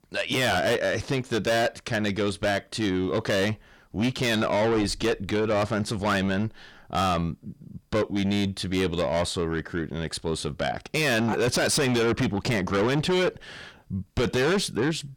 um, yeah, I, I think that that kind of goes back to okay, we can always get good offensive linemen, um, but we need to be able to also recruit an explosive back. And that's not saying that our people can't grow into it, but there's there's